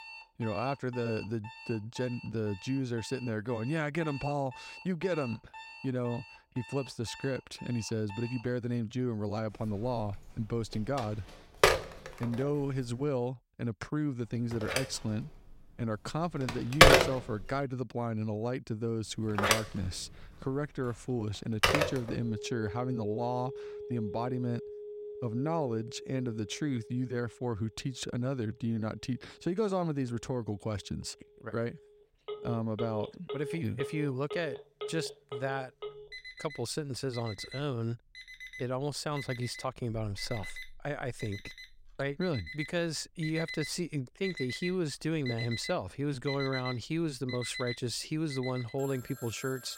you know, after the the the the Jews are sitting there going, yeah, get him, Paul, you get him, you know, he flips the script and he says, but if you bear the name Jew and rely upon the law and boast in God and know His will and approve the things that are excellent. And are confident that you yourself are a guide to the blind and a light to those who are in darkness, corrector of foolish and a teacher of the immature. Having the law, the embodiment of knowledge and of the truth, you therefore who teach another, do you not teach? So he goes on with these rhetorical questions, right? right? Um, about, but if you, you know, if you look at just that couple of sentences on its own, it almost sounds like he's talking about himself. I, I think. Right, really, because you have to see, think that he was doing that himself. He was going around. He was the most righteous. He was the one holding people's shirts